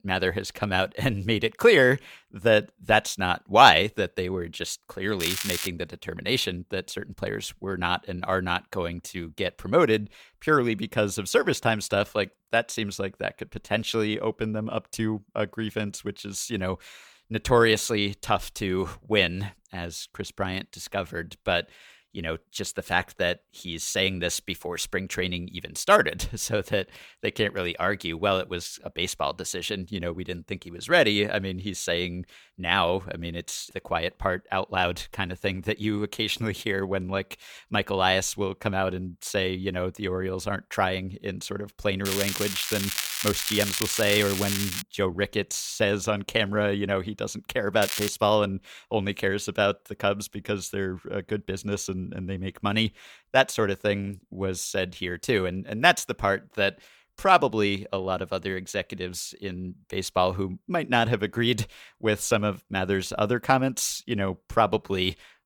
mather has come out and made it clear that that's not why that they were just clearly making the determination that certain players were not and are not going to get promoted purely because of service time stuff like that seems like that could potentially open them up to a grievance which is you know notoriously tough to win as chris bryant discovered but you know, just the fact that he's saying this before spring training even started so that they can't really argue, well, it was a baseball decision, you know, we didn't think he was ready. i mean, he's saying now. i mean, it's the quiet part out loud kind of thing that you occasionally hear when like michael elias will come out and say, you know, the orioles aren't trying in sort of plainer language than most gms will say or when joe ricketts says on camera, you know, he doesn't care about baseball and only cares about the cubs because they're a good business and and they make money that sort of thing was said here too and and that's the part that probably a lot of other executives in baseball who might not have agreed with some of mather's other comments you know probably